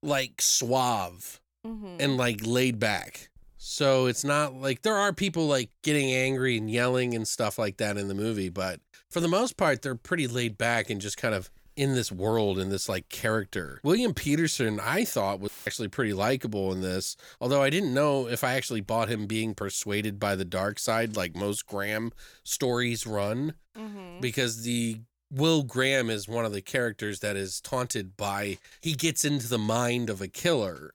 like suave mm-hmm. and like laid back. So it's not like there are people like getting angry and yelling and stuff like that in the movie, but for the most part, they're pretty laid back and just kind of in this world and this like character. William Peterson, I thought was actually pretty likable in this, although I didn't know if I actually bought him being persuaded by the dark side, like most Graham stories run. Mm-hmm. Because the Will Graham is one of the characters that is taunted by, he gets into the mind of a killer.